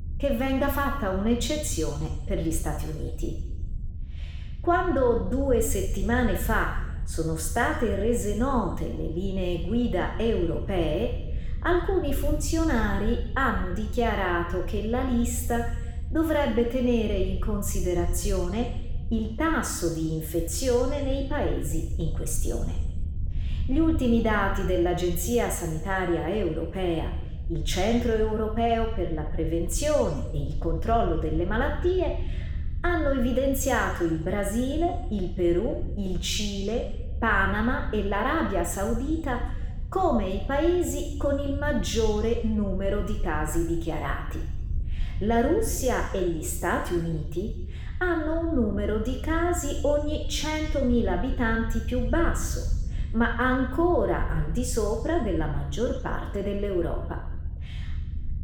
che venga fatta un'eccezione per gli Stati Uniti. Quando due settimane fa Sono state rese note le linee guida europee. Alcuni funzionari hanno dichiarato che la lista dovrebbe tenere in considerazione il tasso di infezione nei paesi in questione. Gli ultimi dati dell'Agenzia Sanitaria Europea, il Centro Europeo per la Prevenzione e il Controllo delle Malattie, hanno evidenziato il Brasile, il Perù, il Cile, Panama e l'Arabia Saudita come i paesi con il maggiore numero di casi dichiarati. La Russia e gli Stati Uniti hanno un numero di casi ogni 100.000 abitanti più basso, ma ancora al di sopra della maggior parte dell'Europa.